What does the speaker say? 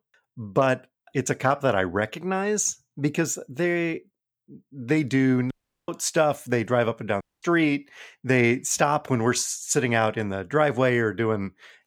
but it's a cop that I recognize because they they do night out stuff, they drive up and down street. they stop when we're sitting out in the driveway or doing